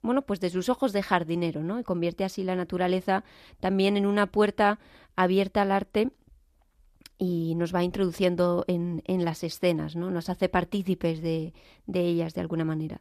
bueno pues de sus ojos de jardinero no y convierte así la naturaleza también en una puerta abierta al arte y nos va introduciendo en, en las escenas, ¿no? Nos hace partícipes de, de ellas de alguna manera.